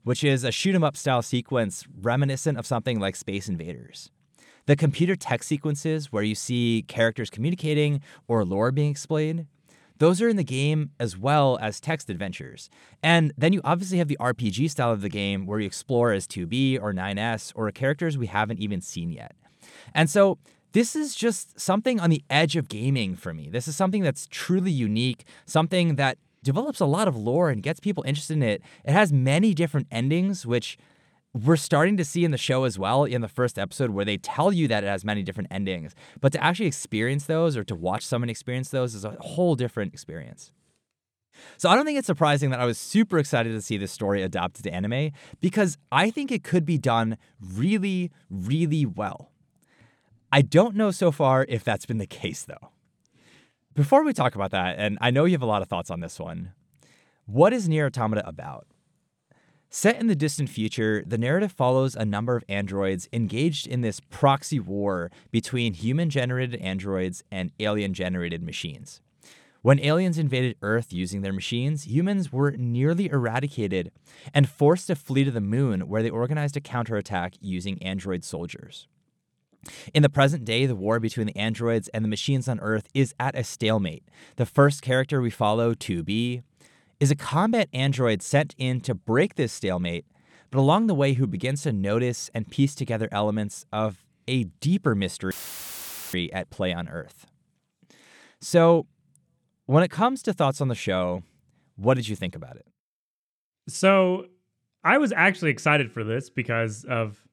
which is a shoot em up style sequence reminiscent of something like Space Invaders. The computer text sequences where you see characters communicating or lore being explained, those are in the game as well as text adventures. And then you obviously have the RPG style of the game where you explore as 2B or 9S or characters we haven't even seen yet. And so this is just something on the edge of gaming for me. This is something that's truly unique, something that develops a lot of lore and gets people interested in it. It has many different endings, which we're starting to see in the show as well in the first episode where they tell you that it has many different endings. But to actually experience those or to watch someone experience those is a whole different experience. So I don't think it's surprising that I was super excited to see this story adapted to anime because I think it could be done really, really well. I don't know so far if that's been the case though. Before we talk about that, and I know you have a lot of thoughts on this one, what is Nier Automata about? Set in the distant future, the narrative follows a number of androids engaged in this proxy war between human generated androids and alien generated machines. When aliens invaded Earth using their machines, humans were nearly eradicated and forced to flee to the moon where they organized a counterattack using android soldiers. In the present day, the war between the androids and the machines on Earth is at a stalemate. The first character we follow to be is a combat android sent in to break this stalemate, but along the way, who begins to notice and piece together elements of a deeper mystery at play on Earth. So, when it comes to thoughts on the show, what did you think about it? So, I was actually excited for this because of